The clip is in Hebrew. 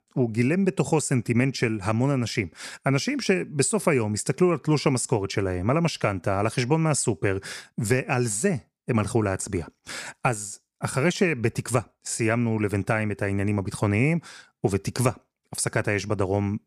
הוא גילם בתוכו סנטימנט של המון אנשים. אנשים שבסוף היום הסתכלו על תלוש המשכורת שלהם, על המשכנתה, על החשבון מהסופר, ועל זה הם הלכו להצביע. אז אחרי שבתקווה סיימנו לבינתיים את העניינים הביטחוניים, ובתקווה. הפסקת האש בדרום